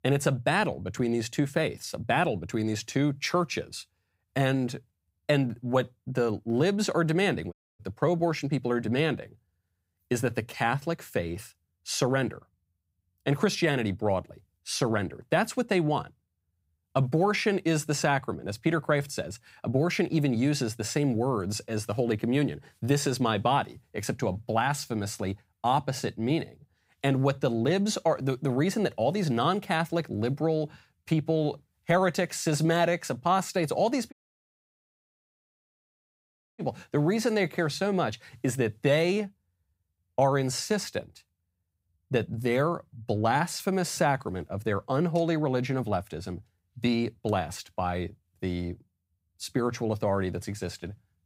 And it's a battle between these two faiths, a battle between these two churches. And, and what the libs are demanding, what the pro abortion people are demanding, is that the Catholic faith surrender and Christianity broadly surrender. That's what they want. Abortion is the sacrament. As Peter Christ says, abortion even uses the same words as the Holy Communion this is my body, except to a blasphemously opposite meaning. And what the libs are, the, the reason that all these non-Catholic liberal people, heretics, schismatics, apostates, all these people, the reason they care so much is that they are insistent that their blasphemous sacrament of their unholy religion of leftism be blessed by the spiritual authority that's existed